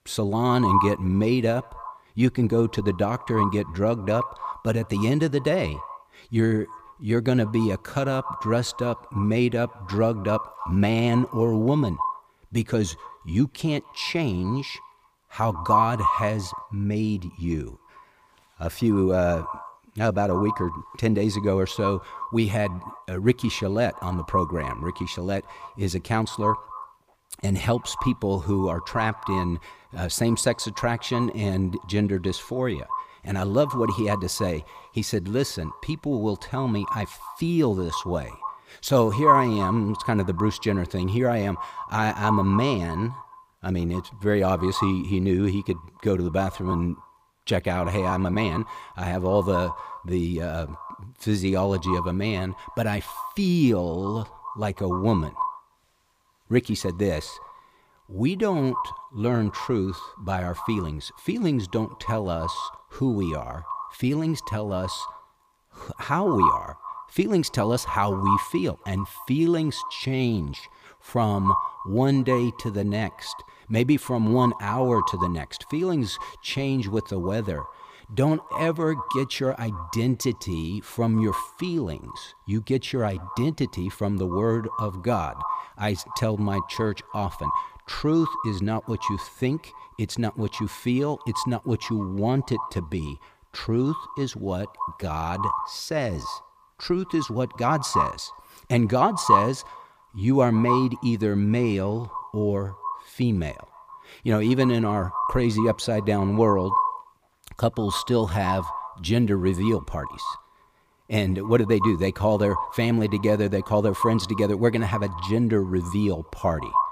salon and get made up you can go to the doctor and get drugged up but at the end of the day you're, you're going to be a cut up dressed up made up drugged up man or woman because you can't change how god has made you. a few uh, about a week or ten days ago or so we had uh, ricky challet on the program ricky challet is a counselor and helps people who are trapped in uh, same-sex attraction and gender dysphoria. and i love what he had to say. he said, listen, people will tell me, i feel this way. so here i am. it's kind of the bruce jenner thing. here i am. I, i'm a man. i mean, it's very obvious. He, he knew he could go to the bathroom and check out, hey, i'm a man. i have all the, the uh, physiology of a man, but i feel like a woman. Ricky said this, we don't learn truth by our feelings. Feelings don't tell us who we are. Feelings tell us how we are. Feelings tell us how we feel. And feelings change from one day to the next, maybe from one hour to the next. Feelings change with the weather. Don't ever get your identity from your feelings. You get your identity from the Word of God. I tell my church often truth is not what you think, it's not what you feel, it's not what you want it to be. Truth is what God says. Truth is what God says. And God says you are made either male or female. You know, even in our crazy upside down world, Couples still have gender reveal parties. And what do they do? They call their family together, they call their friends together. We're going to have a gender reveal party.